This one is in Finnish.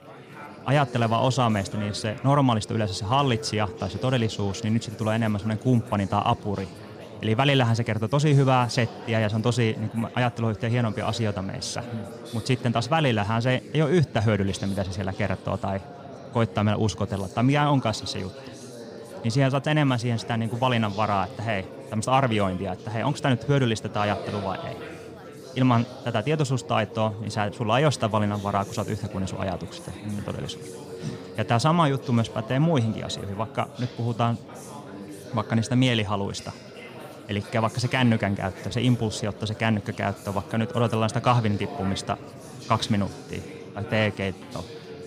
ajatteleva osa meistä, niin se normaalista yleensä se hallitsija tai se todellisuus, niin nyt siitä tulee enemmän semmoinen kumppani tai apuri, Eli välillähän se kertoo tosi hyvää settiä ja se on tosi niin ajattelu hienompia asioita meissä. Mm. Mutta sitten taas välillähän se ei ole yhtä hyödyllistä, mitä se siellä kertoo tai koittaa meillä uskotella, tai mikä onkaan siis se juttu. Niin siihen saat enemmän siihen sitä niin valinnan varaa, että hei, tämmöistä arviointia, että hei, onko tämä nyt hyödyllistä tämä ajattelu vai ei. Ilman tätä tietoisuustaitoa, niin sulla ei ole sitä valinnan varaa, kun sä oot yhtä kuin sun ajatukset ja mm. todellisuus. Mm. Ja tämä sama juttu myös pätee muihinkin asioihin, vaikka nyt puhutaan vaikka niistä mielihaluista, Eli vaikka se kännykän käyttö, se impulssi ottaa se kännykkä käyttö, vaikka nyt odotellaan sitä kahvin tippumista kaksi minuuttia tai mm. keittoa.